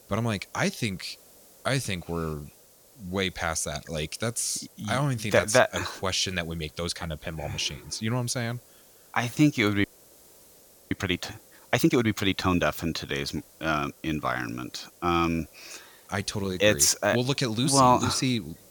But I'm like, I think, I think we're way past that. Like, that's I don't even think that, that's that, a question that we make those kind of pinball machines. You know what I'm saying? I think it would be pretty. T- I think it would be pretty tone deaf in today's uh, environment. Um, I totally agree. It's a, we'll look at Lucy. Well, Lucy